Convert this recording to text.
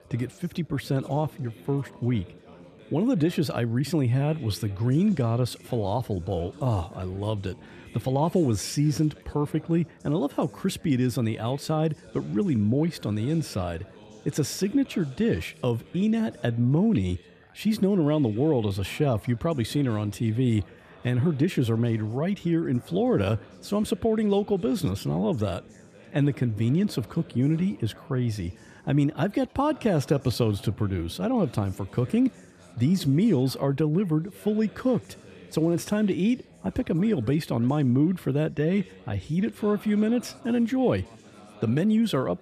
to get 50% off your first week. One of the dishes I recently had was the Green Goddess Falafel Bowl. Oh, I loved it. The falafel was seasoned perfectly, and I love how crispy it is on the outside, but really moist on the inside. It's a signature dish of Enat Admoni. She's known around the world as a chef. You've probably seen her on TV. And her dishes are made right here in Florida. So I'm supporting local business, and I love that. And the convenience of Cook Unity is crazy. I mean, I've got podcast episodes to produce. I don't have time for cooking. These meals are delivered fully cooked. So when it's time to eat, I pick a meal based on my mood for that day. I heat it for a few minutes and enjoy. The menus are